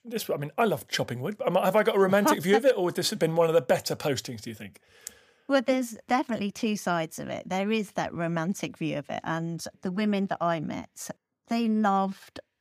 this would, I mean, I love chopping wood. But have I got a romantic view of it, or would this have been one of the better postings? Do you think? Well, there's definitely two sides of it. There is that romantic view of it, and the women that I met, they loved